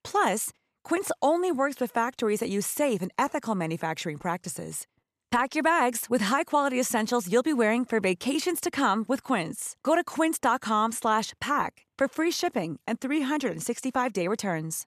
Plus, Quince only works with factories that use safe and ethical manufacturing practices. Pack your bags with high-quality essentials you'll be wearing for vacations to come with Quince. Go to quince.com slash pack for free shipping and 365-day returns.